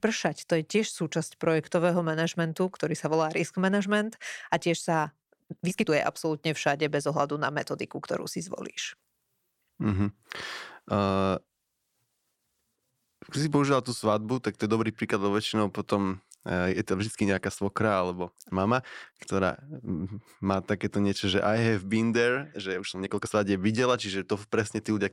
pršať, to je tiež súčasť projektového manažmentu, ktorý sa volá risk management a tiež sa vyskytuje absolútne všade bez ohľadu na metodiku, ktorú si zvolíš. Mhm. Uh, si používal tú svadbu, tak to je dobrý príklad, lebo väčšinou potom uh, je to vždy nejaká svokrá alebo mama, ktorá m- m- má takéto niečo, že I have been there, že už som niekoľko svadie videla, čiže to presne tí ľudia,